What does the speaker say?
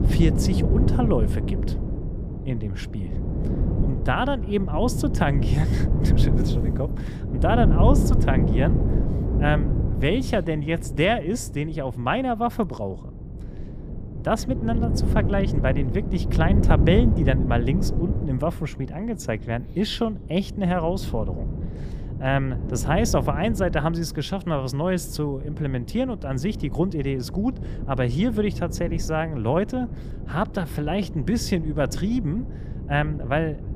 40 Unterläufe gibt in dem Spiel. Um da dann eben auszutangieren, du schüttelst schon den Kopf, und um da dann auszutangieren, ähm, welcher denn jetzt der ist, den ich auf meiner Waffe brauche. Das miteinander zu vergleichen bei den wirklich kleinen Tabellen, die dann immer links unten im Waffenschmied angezeigt werden, ist schon echt eine Herausforderung. Ähm, das heißt, auf der einen Seite haben sie es geschafft, mal was Neues zu implementieren und an sich die Grundidee ist gut, aber hier würde ich tatsächlich sagen, Leute, habt da vielleicht ein bisschen übertrieben, ähm, weil.